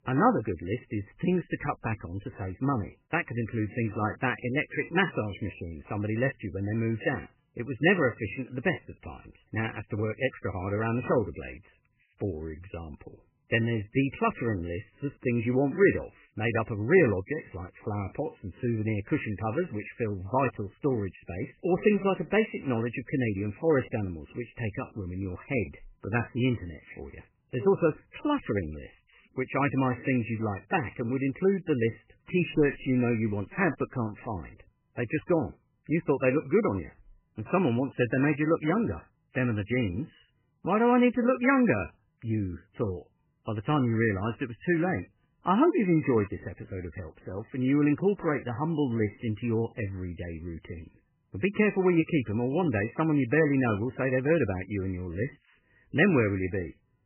another good list is things to cut back on to save money that could include things like that electric massage machine somebody left you when they moved out it was never efficient at the best of times. Now it has to work extra hard around the shoulder blades, for example. Then there's decluttering lists of things you want rid of, made up of real objects like flower pots and souvenir cushion covers, which fill vital storage space, or things like a basic knowledge of Canadian forest animals, which take up room in your head. But that's the internet for you. There's also cluttering lists, which itemise things you'd like back and would include the list t shirts you know you once had but can't find. They've just gone. You thought they looked good on you someone once said they made you look younger them and the jeans why do i need to look younger you thought by the time you realized it was too late. i hope you've enjoyed this episode of help self and you will incorporate the humble list into your everyday routine but be careful where you keep them or one day someone you barely know will say they've heard about you and your lists and then where will you be